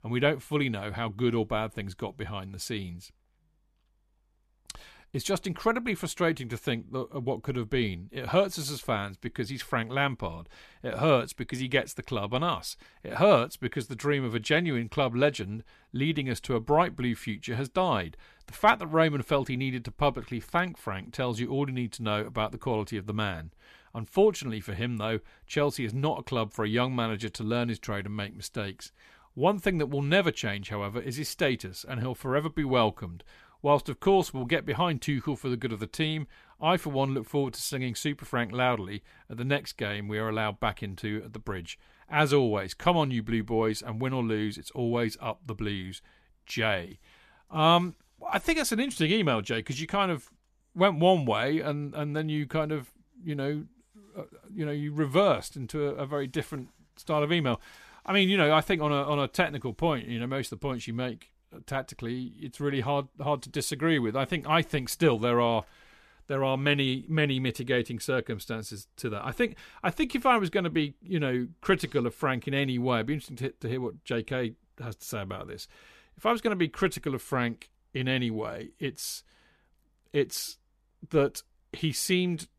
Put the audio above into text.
and we don't fully know how good or bad things got behind the scenes. It's just incredibly frustrating to think of what could have been. It hurts us as fans because he's Frank Lampard. It hurts because he gets the club on us. It hurts because the dream of a genuine club legend leading us to a bright blue future has died. The fact that Roman felt he needed to publicly thank Frank tells you all you need to know about the quality of the man. Unfortunately for him, though, Chelsea is not a club for a young manager to learn his trade and make mistakes. One thing that will never change, however, is his status, and he'll forever be welcomed. Whilst of course we'll get behind Tuchel for the good of the team, I for one look forward to singing Super Frank loudly at the next game we are allowed back into at the bridge. As always, come on you blue boys and win or lose. It's always up the blues, Jay. Um, I think that's an interesting email, Jay, because you kind of went one way and and then you kind of, you know, uh, you know, you reversed into a, a very different style of email. I mean, you know, I think on a on a technical point, you know, most of the points you make tactically it's really hard hard to disagree with i think I think still there are there are many many mitigating circumstances to that i think I think if I was going to be you know critical of frank in any way i'd be interesting to to hear what j k has to say about this. If I was going to be critical of frank in any way it's it's that he seemed